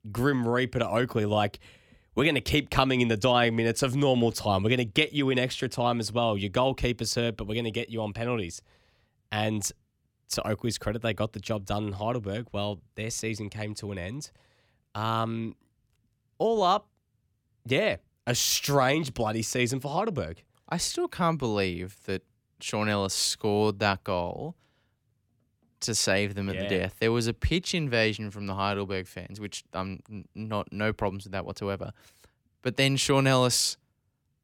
grim reaper to Oakley, like, we're gonna keep coming in the dying minutes of normal time. We're gonna get you in extra time as well. Your goalkeepers hurt, but we're gonna get you on penalties. And to Oakley's credit, they got the job done in Heidelberg. Well, their season came to an end. Um, all up, yeah. A strange bloody season for Heidelberg. I still can't believe that Sean Ellis scored that goal to save them yeah. at the death. There was a pitch invasion from the Heidelberg fans, which I'm not, no problems with that whatsoever. But then Sean Ellis